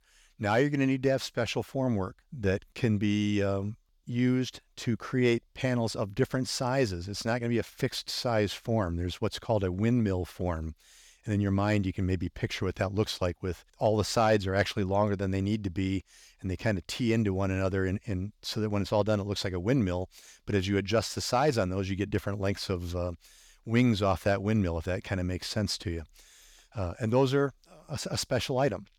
now you're going to need to have special formwork that can be um, used to create panels of different sizes. It's not going to be a fixed size form, there's what's called a windmill form. And in your mind, you can maybe picture what that looks like with all the sides are actually longer than they need to be and they kind of tee into one another. And, and so that when it's all done, it looks like a windmill. But as you adjust the size on those, you get different lengths of uh, wings off that windmill, if that kind of makes sense to you. Uh, and those are a, a special item.